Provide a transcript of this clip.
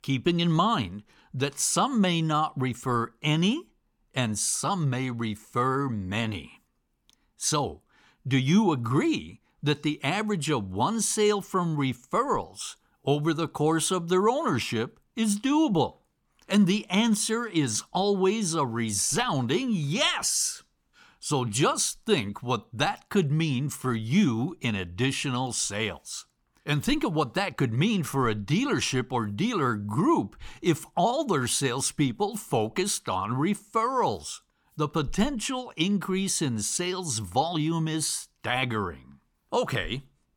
keeping in mind that some may not refer any and some may refer many? So, do you agree? That the average of one sale from referrals over the course of their ownership is doable? And the answer is always a resounding yes! So just think what that could mean for you in additional sales. And think of what that could mean for a dealership or dealer group if all their salespeople focused on referrals. The potential increase in sales volume is staggering. Okay,